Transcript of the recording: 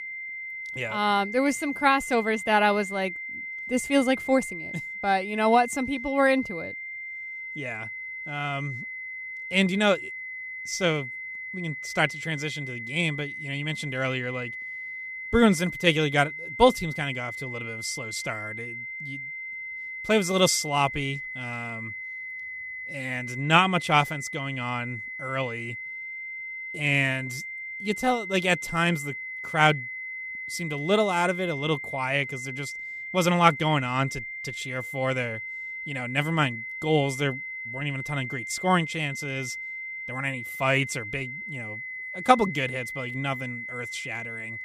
Yeah. Um, there was some crossovers that I was like, this feels like forcing it. but you know what? Some people were into it. Yeah. Yeah. Um, and, you know, so we can start to transition to the game. But, you know, you mentioned earlier, like, Bruins in particular got – both teams kind of got off to a little bit of a slow start. The play was a little sloppy um, and not much offense going on early. And you tell – like, at times the crowd seemed a little out of it, a little quiet because there just wasn't a lot going on to, to cheer for. they you know, never mind goals, they're – weren't even a ton of great scoring chances there weren't any fights or big you know a couple good hits but like nothing earth shattering